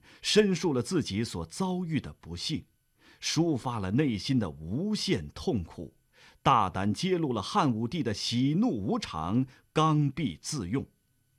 ，申诉了自己所遭遇的不幸，抒发了内心的无限痛苦，大胆揭露了汉武帝的喜怒无常、刚愎自用。